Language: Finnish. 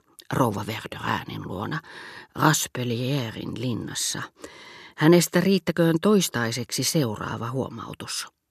Rova Verderäänin luona, raspelierin linnassa. Hänestä riittäköön toistaiseksi seuraava huomautus.